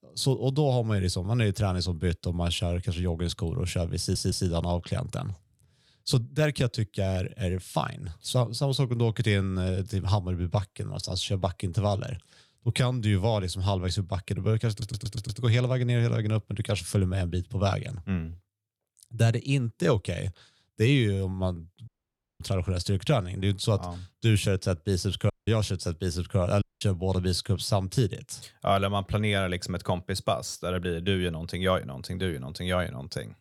Så, och då har man ju så. Liksom, man är i träningsombyte och man kör kanske joggingskor och kör vid sidan av klienten. Så där kan jag tycka är, är det fine. Så, samma sak om du åker till, en, till Hammarbybacken någonstans och kör backintervaller. Då kan du ju vara liksom halvvägs i backen. Du behöver kanske inte gå hela vägen ner och hela vägen upp, men du kanske följer med en bit på vägen. Mm. Där det inte är okej, okay, det är ju om man liksom traditionell styrketräning. Det är ju inte så att ja. du kör ett set biceps curl och jag kör ett sätt biceps curl, eller kör båda biceps curl samtidigt. Ja, eller man planerar liksom ett kompispass där det blir du gör någonting, jag gör någonting, du gör någonting, jag gör någonting.